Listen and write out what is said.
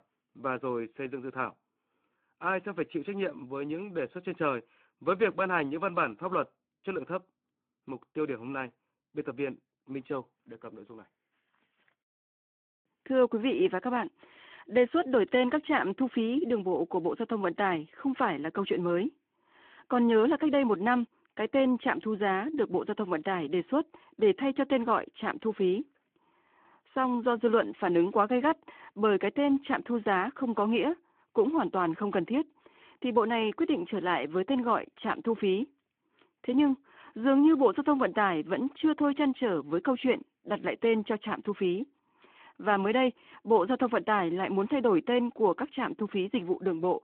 và rồi xây dựng dự thảo ai sẽ phải chịu trách nhiệm với những đề xuất trên trời với việc ban hành những văn bản pháp luật chất lượng thấp mục tiêu điểm hôm nay biên tập viên minh châu đề cập nội dung này Thưa quý vị và các bạn, đề xuất đổi tên các trạm thu phí đường bộ của Bộ Giao thông Vận tải không phải là câu chuyện mới. Còn nhớ là cách đây một năm, cái tên trạm thu giá được Bộ Giao thông Vận tải đề xuất để thay cho tên gọi trạm thu phí. Song do dư luận phản ứng quá gay gắt bởi cái tên trạm thu giá không có nghĩa, cũng hoàn toàn không cần thiết, thì bộ này quyết định trở lại với tên gọi trạm thu phí. Thế nhưng, dường như Bộ Giao thông Vận tải vẫn chưa thôi chăn trở với câu chuyện đặt lại tên cho trạm thu phí và mới đây, Bộ Giao thông Vận tải lại muốn thay đổi tên của các trạm thu phí dịch vụ đường bộ